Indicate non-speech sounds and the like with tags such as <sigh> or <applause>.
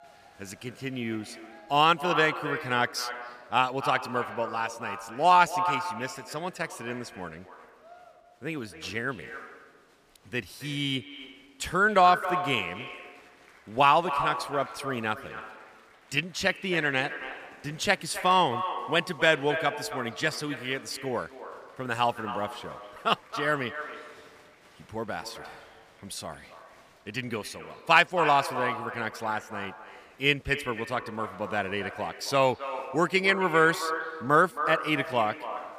as it continues on for the vancouver canucks uh, we'll talk to murph about last night's loss in case you missed it someone texted in this morning i think it was jeremy that he turned off the game while the canucks were up 3-0 didn't check the internet didn't check his phone went to bed woke up this morning just so he could get the score from the halford and bruff show <laughs> jeremy you poor bastard i'm sorry it didn't go so well 5-4 loss for the vancouver canucks last night in pittsburgh we'll talk to murph about that at 8 o'clock so working in reverse murph at 8 o'clock